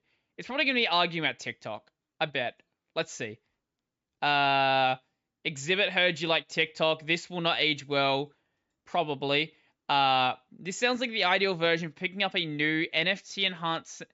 It's probably going to be arguing about TikTok. I bet. Let's see. Uh,. Exhibit heard you like TikTok. This will not age well. Probably. Uh, this sounds like the ideal version of picking up a new NFT